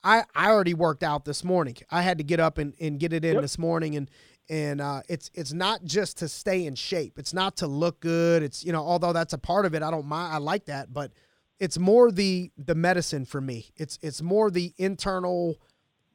it, I I already worked out this morning. I had to get up and, and get it in yep. this morning. And and uh, it's it's not just to stay in shape. It's not to look good. It's you know although that's a part of it. I don't mind. I like that. But it's more the the medicine for me. It's it's more the internal